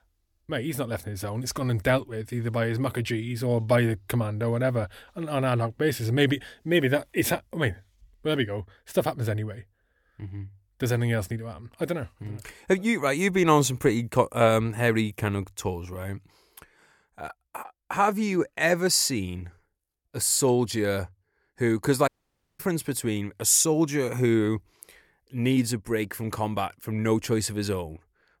Mate, he's not left in his own. It's gone and dealt with either by his muck-a-gees or by the commander, whatever, on, on an ad hoc basis. And maybe, maybe that it's. Ha- I mean, well, there we go. Stuff happens anyway. Mm-hmm. Does anything else need to happen? I don't know. I don't know. You right? You've been on some pretty um, hairy kind of tours, right? have you ever seen a soldier who because like difference between a soldier who needs a break from combat from no choice of his own